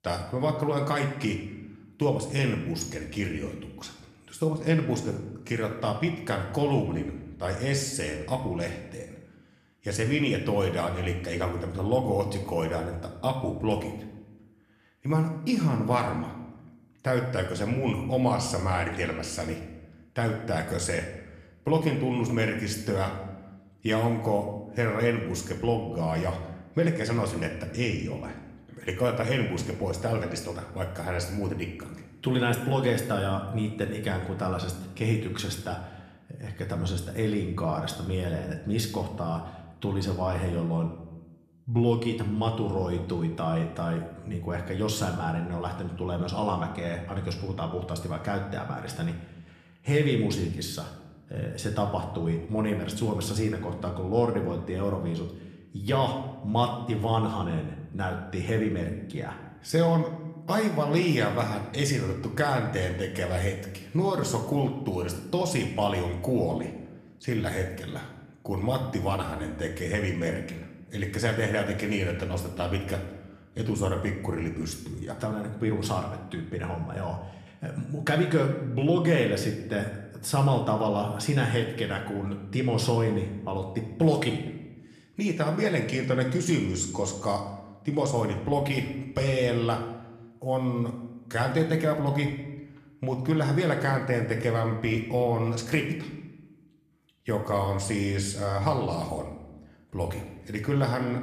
kun mä vaikka luen kaikki Tuomas Enbusken kirjoitukset. Jos Tuomas Enbuske kirjoittaa pitkän kolumnin tai esseen apulehteen ja se vinjetoidaan, eli ikään kuin tämmöisen logo otsikoidaan, että apublogit, niin mä oon ihan varma, täyttääkö se mun omassa määritelmässäni, täyttääkö se blogin tunnusmerkistöä ja onko herra Enbuske bloggaaja, Melkein sanoisin, että ei ole. Eli kohta en buske pois tältä listalta, vaikka hänestä muuten dikkaankin. Tuli näistä blogeista ja niiden ikään kuin tällaisesta kehityksestä, ehkä tämmöisestä elinkaaresta mieleen, että missä kohtaa tuli se vaihe, jolloin blogit maturoitui tai, tai niin kuin ehkä jossain määrin ne on lähtenyt tulee myös alamäkeen, ainakin jos puhutaan puhtaasti vain käyttäjämääristä, niin heavy musiikissa se tapahtui monimerkistä Suomessa siinä kohtaa, kun Lordi voitti Euroviisut ja Matti Vanhanen näytti hevimerkkiä. Se on aivan liian vähän esiinotettu käänteen tekevä hetki. Nuorisokulttuurista tosi paljon kuoli sillä hetkellä, kun Matti Vanhanen tekee hevimerkin. Eli sen tehdään jotenkin niin, että nostetaan mitkä etusuora pystyy. Ja... Tällainen niin pirun sarvet tyyppinen homma, joo. Kävikö blogeilla sitten samalla tavalla sinä hetkenä, kun Timo Soini aloitti blogin? Niitä on mielenkiintoinen kysymys, koska Timo Soinin blogi P on käänteentekevä blogi, mutta kyllähän vielä käänteentekevämpi on Skripta, joka on siis Hallaahon blogi. Eli kyllähän